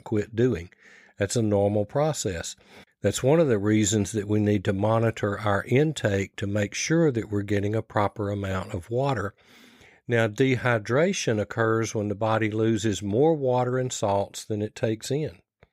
quit doing. That's a normal process. That's one of the reasons that we need to monitor our intake to make sure that we're getting a proper amount of water. Now, dehydration occurs when the body loses more water and salts than it takes in.